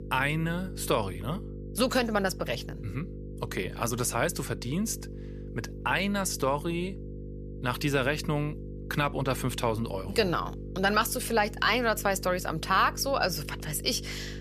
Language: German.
eine Story, ne? So könnte man das berechnen. Mhm. Okay, also das heißt, du verdienst mit einer Story nach dieser Rechnung knapp unter 5000 Euro. Genau. Und dann machst du vielleicht ein oder zwei Stories am Tag, so, also, was weiß ich,